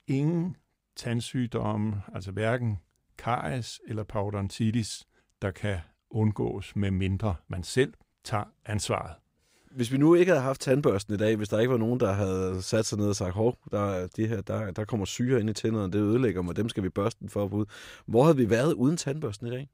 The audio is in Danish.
ingen tandsygdomme, altså hverken kares eller pavodontitis, der kan undgås med mindre man selv. Ansvaret. Hvis vi nu ikke havde haft tandbørsten i dag, hvis der ikke var nogen, der havde sat sig ned og sagt, der, de her, der, der kommer syre ind i tænderne, det ødelægger mig, og dem skal vi børsten for at ud. Hvor havde vi været uden tandbørsten i dag?